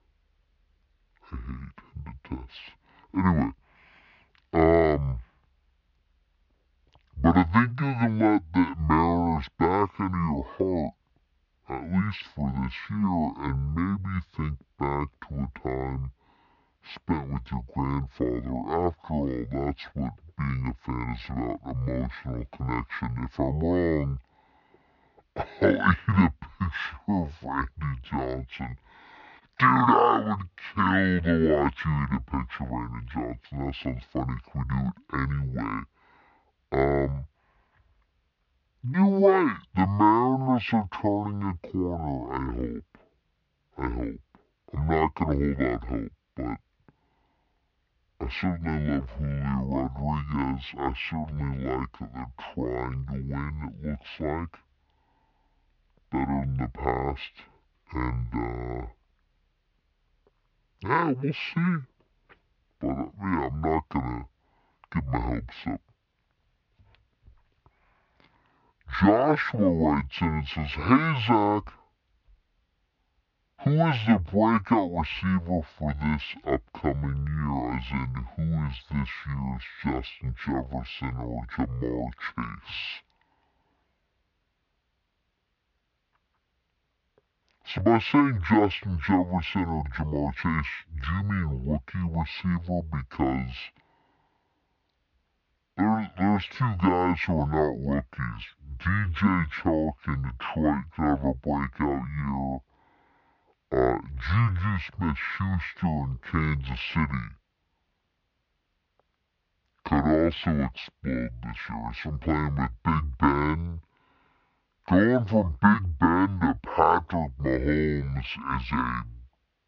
i hate and detest anyway um but i think you can let the mariners back into your heart at least for this year and maybe think back to a time spent with your grandfather after all that's what being a fan is about emotional connection if i'm wrong I'll eat a picture of Randy Johnson. Dude, I would kill to watch you eat a picture of Randy Johnson. That sounds funny. Can we do it anyway? Um, you're right. The Mariners are turning a corner, I hope. I hope. I'm not going to hold out hope, but I certainly love Julio Rodriguez. I certainly like that they're trying to win, it looks like, better than the past. And uh, yeah, we'll see. But yeah, I'm not going to get my hopes up. Joshua writes in and says, Hey, Zach. Who is the breakout receiver for this upcoming year? As in, who is this year's Justin Jefferson or Jamar Chase? So, by saying Justin Jefferson or Jamar Chase, do you mean rookie receiver? Because there's two guys who are not rookies. DJ Chark in Detroit could have a breakout year, uh, Juju Smith Schuster in Kansas City could also explode this year. So, I'm playing with Big Ben. Going from Big Ben to Patrick Mahomes is a